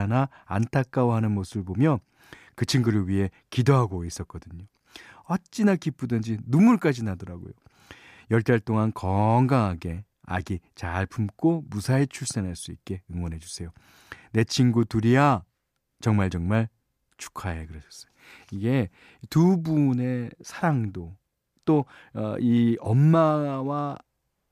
않아 안타까워하는 모습을 보며 그 친구를 위해 기도하고 있었거든요. 어찌나 기쁘던지 눈물까지 나더라고요. 열달 동안 건강하게 아기 잘 품고 무사히 출산할 수 있게 응원해 주세요. 내 친구 둘이야 정말 정말 축하해 그러셨어요. 이게 두 분의 사랑도 또이 어, 엄마와